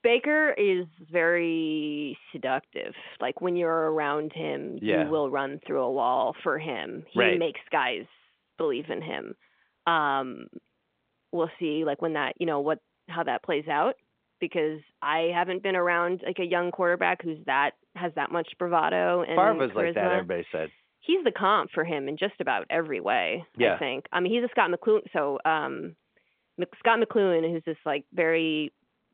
Baker is very seductive. Like when you're around him, yeah. you will run through a wall for him. He right. makes guys believe in him. Um We'll see like when that, you know, what, how that plays out because I haven't been around like a young quarterback who's that, has that much bravado. And Farva's like that, everybody said. He's the comp for him in just about every way, yeah. I think. I mean, he's a Scott McLuhan. So um McC- Scott McLuhan, who's this like very